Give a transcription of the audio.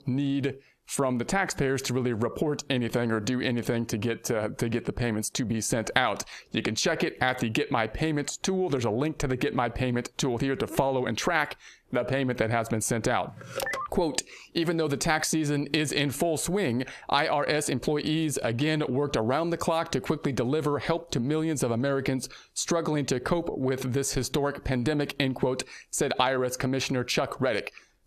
need from the taxpayers to really report anything or do anything to get to, to get the payments to be sent out. You can check it at the get my payments tool. there's a link to the get my payment tool here to follow and track the payment that has been sent out quote even though the tax season is in full swing irs employees again worked around the clock to quickly deliver help to millions of americans struggling to cope with this historic pandemic end quote said irs commissioner chuck reddick